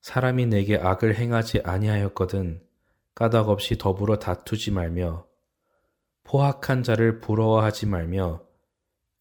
사람이 내게 악을 행하지 아니하였거든, 까닥없이 더불어 다투지 말며, 포악한 자를 부러워하지 말며